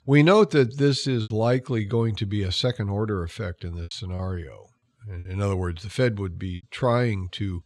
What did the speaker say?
We note that this is likely going to be a second order effect in this scenario. In other words, the Fed would be trying to